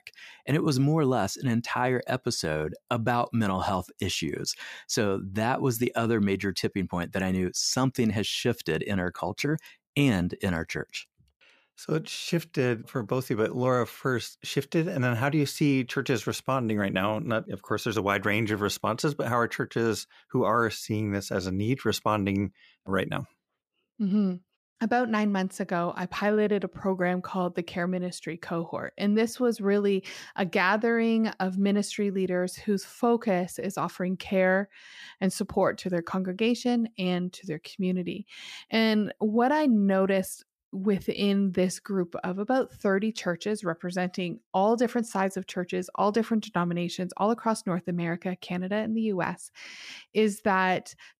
and it was more or less an entire episode about mental health issues. So that was the other major tipping point that I knew something has shifted in our culture and in our church. So it shifted for both of you but Laura first shifted and then how do you see churches responding right now not of course there's a wide range of responses but how are churches who are seeing this as a need responding right now mm-hmm. About 9 months ago I piloted a program called the Care Ministry Cohort and this was really a gathering of ministry leaders whose focus is offering care and support to their congregation and to their community and what I noticed Within this group of about 30 churches representing all different sides of churches, all different denominations, all across North America, Canada, and the US, is that